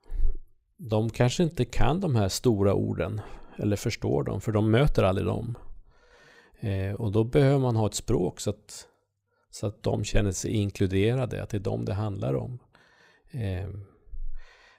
De kanske inte kan de här stora orden. Eller förstår dem. För de möter aldrig dem. Eh, och då behöver man ha ett språk. Så att så att de känner sig inkluderade, att det är dem det handlar om.